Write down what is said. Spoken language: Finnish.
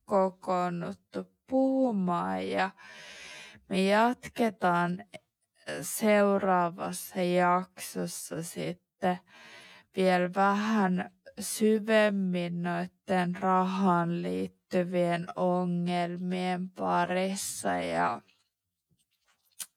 kokoonnuttu puhumaan ja me jatketaan seuraavassa jaksossa sitten vielä vähän syvemmin noiden rahaan liittyvien ongelmien parissa ja